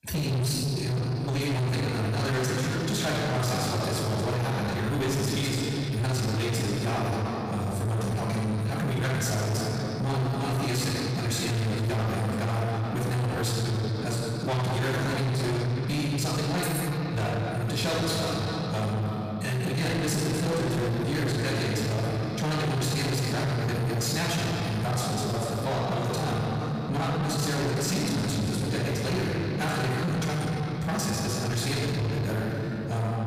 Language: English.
themes, you know, believing one thing but not another. As they tr- just tried to process what this was, what happened here, who is this Jesus, and how does he relate to Yahweh? Uh, for one thing, how can how can we reconcile this mono, monotheistic understanding of Yahweh and of God with now a person who has walked the earth claiming to be something like that? you know to show us god um, and and again this has been filtered through years and decades of trying to understand this and grappling with it and we have a snapshot in the gospels of the thought of the time not necessarily at the same time as jesus but decades later after they've kind of tried to process this and understand it a little bit better um,